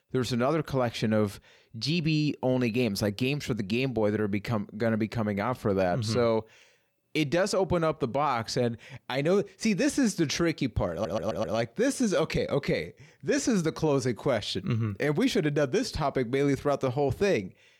there's another collection of GB only games, like games for the Game Boy that are become going to be coming out for that. Mm-hmm. So it does open up the box, and I know. See, this is the tricky part. Like this is okay, okay. This is the closing question, mm-hmm. and we should have done this topic mainly throughout the whole thing.